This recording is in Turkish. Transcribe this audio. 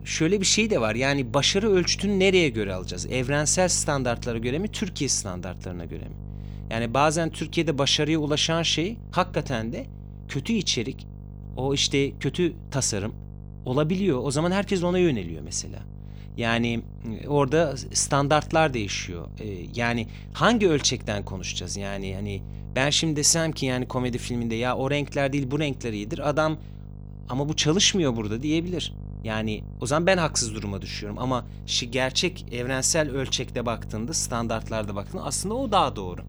şöyle bir şey de var yani başarı ölçtüğünü nereye göre alacağız? Evrensel standartlara göre mi Türkiye standartlarına göre mi? Yani bazen Türkiye'de başarıya ulaşan şey hakikaten de kötü içerik o işte kötü tasarım olabiliyor. O zaman herkes ona yöneliyor mesela. Yani orada standartlar değişiyor. Ee, yani hangi ölçekten konuşacağız? Yani hani ben şimdi desem ki yani komedi filminde ya o renkler değil bu renkler iyidir. Adam ama bu çalışmıyor burada diyebilir. Yani o zaman ben haksız duruma düşüyorum. Ama şu gerçek evrensel ölçekte baktığında standartlarda baktığında aslında o daha doğru.